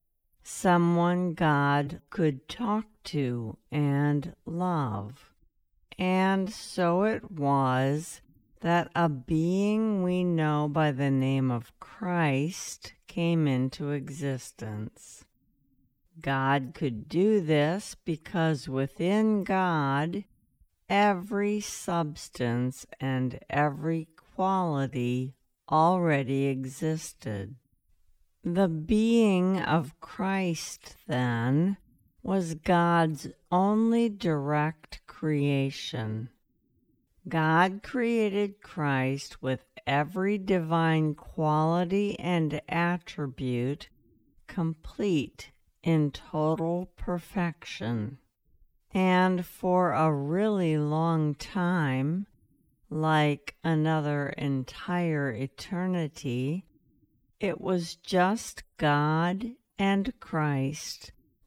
someone God could talk to and love. And so it was that a being we know by the name of Christ came into existence. God could do this because within God every substance and every quality already existed. The being of Christ, then, was God's only direct creation. God created Christ with every divine quality and attribute complete in total perfection. And for a really long time, like another entire eternity, it was just God and Christ